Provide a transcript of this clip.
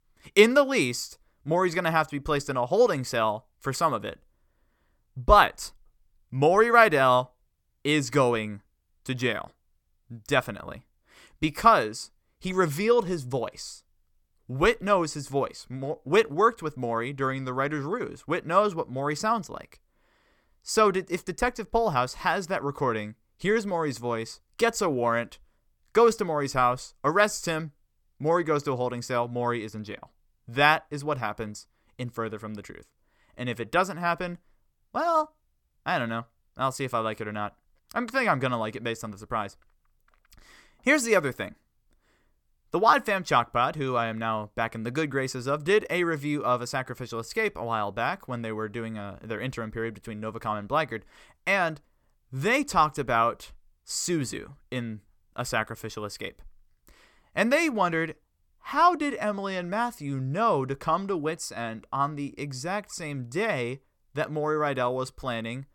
In the least, Maury's gonna have to be placed in a holding cell for some of it. But Maury Rydell is going to jail, definitely, because he revealed his voice. Witt knows his voice. Witt worked with Maury during the writer's ruse. Witt knows what Maury sounds like. So if Detective Polehouse has that recording, hears Maury's voice, gets a warrant, goes to Maury's house, arrests him, Maury goes to a holding cell, Maury is in jail. That is what happens in Further From the Truth. And if it doesn't happen, well, I don't know. I'll see if I like it or not. I am think I'm going to like it based on the surprise. Here's the other thing. The wide Fam who I am now back in the good graces of, did a review of A Sacrificial Escape a while back when they were doing a, their interim period between Novacom and Blackguard. And they talked about Suzu in A Sacrificial Escape. And they wondered how did Emily and Matthew know to come to Wits End on the exact same day that Maury Rydell was planning